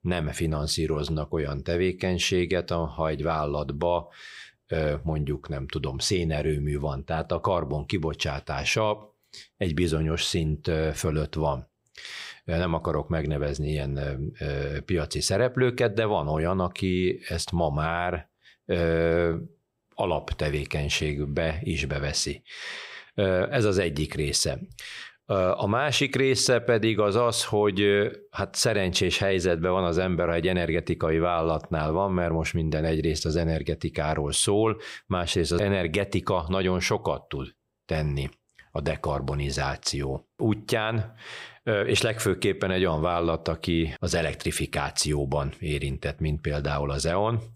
nem finanszíroznak olyan tevékenységet, ha egy vállalatba, mondjuk nem tudom, szénerőmű van, tehát a karbon kibocsátása egy bizonyos szint fölött van. Nem akarok megnevezni ilyen piaci szereplőket, de van olyan, aki ezt ma már alaptevékenységbe is beveszi. Ez az egyik része. A másik része pedig az az, hogy hát szerencsés helyzetben van az ember, ha egy energetikai vállalatnál van, mert most minden egyrészt az energetikáról szól, másrészt az energetika nagyon sokat tud tenni a dekarbonizáció útján, és legfőképpen egy olyan vállalat, aki az elektrifikációban érintett, mint például az EON,